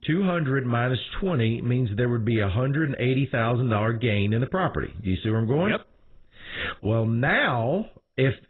$200 minus 20 means there would be a $180000 gain in the property Do you see where i'm going yep. well now if